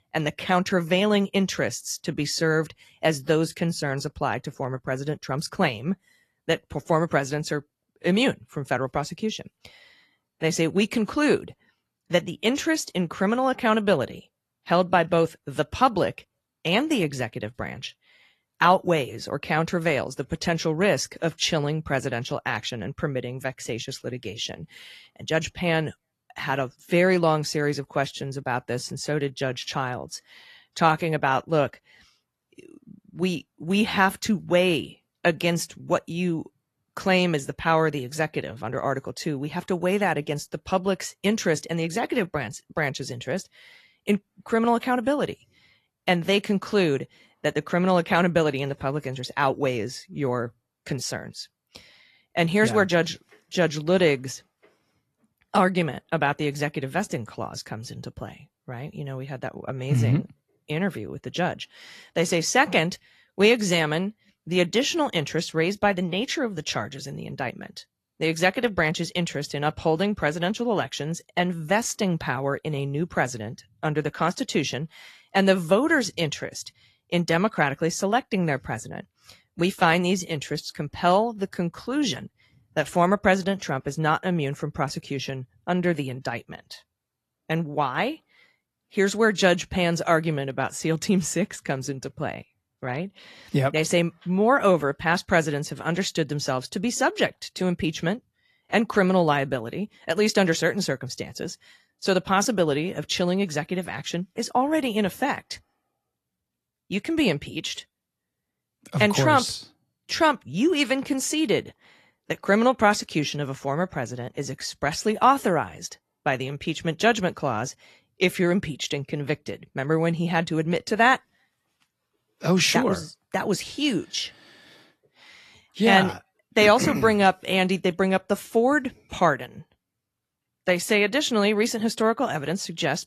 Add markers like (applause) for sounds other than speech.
And the countervailing interests to be served as those concerns apply to former President Trump's claim that pro- former presidents are immune from federal prosecution. They say, We conclude that the interest in criminal accountability held by both the public and the executive branch outweighs or countervails the potential risk of chilling presidential action and permitting vexatious litigation. And Judge Pan had a very long series of questions about this and so did judge childs talking about look we we have to weigh against what you claim is the power of the executive under article two we have to weigh that against the public's interest and the executive branch, branch's interest in criminal accountability and they conclude that the criminal accountability and the public interest outweighs your concerns and here's yeah. where judge judge ludig's argument about the executive vesting clause comes into play right you know we had that amazing mm-hmm. interview with the judge they say second we examine the additional interest raised by the nature of the charges in the indictment the executive branch's interest in upholding presidential elections and vesting power in a new president under the constitution and the voters interest in democratically selecting their president we find these interests compel the conclusion that former president trump is not immune from prosecution under the indictment and why here's where judge pan's argument about seal team six comes into play right yeah they say moreover past presidents have understood themselves to be subject to impeachment and criminal liability at least under certain circumstances so the possibility of chilling executive action is already in effect you can be impeached of and course. trump trump you even conceded that criminal prosecution of a former president is expressly authorized by the impeachment judgment clause if you're impeached and convicted remember when he had to admit to that oh sure that was, that was huge yeah. and they also (clears throat) bring up andy they bring up the ford pardon they say additionally recent historical evidence suggests